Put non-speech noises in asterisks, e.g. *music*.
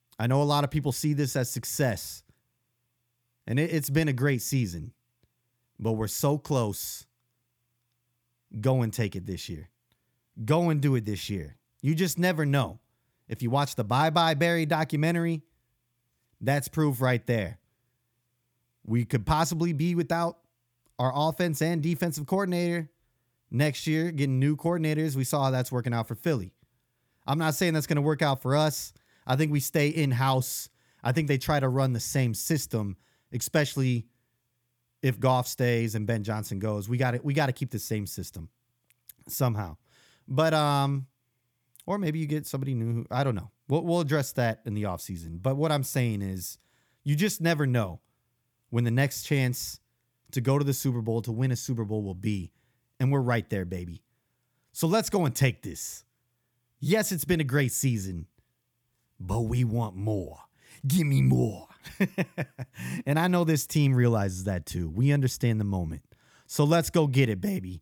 I know a lot of people see this as success, and it, it's been a great season, but we're so close. Go and take it this year. Go and do it this year. You just never know. If you watch the Bye Bye Barry documentary, that's proof right there. We could possibly be without our offense and defensive coordinator next year, getting new coordinators. We saw how that's working out for Philly. I'm not saying that's going to work out for us i think we stay in-house i think they try to run the same system especially if goff stays and ben johnson goes we got we to keep the same system somehow but um, or maybe you get somebody new who, i don't know we'll, we'll address that in the offseason but what i'm saying is you just never know when the next chance to go to the super bowl to win a super bowl will be and we're right there baby so let's go and take this yes it's been a great season but we want more. Give me more. *laughs* and I know this team realizes that too. We understand the moment. So let's go get it, baby.